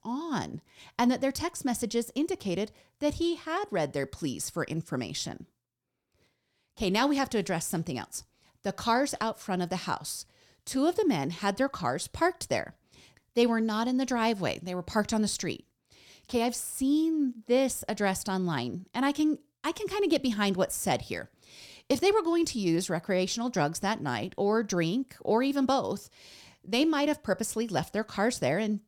on and that their text messages indicated that he had read their pleas for information okay now we have to address something else the cars out front of the house two of the men had their cars parked there they were not in the driveway they were parked on the street okay i've seen this addressed online and i can i can kind of get behind what's said here if they were going to use recreational drugs that night or drink or even both they might have purposely left their cars there and